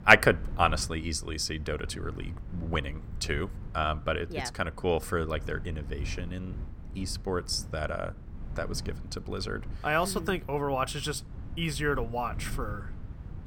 I could honestly easily see Dota 2 or League winning too. Um, but it, yeah. it's kind of cool for like their innovation in esports that uh, that was given to Blizzard. I also mm-hmm. think Overwatch is just easier to watch for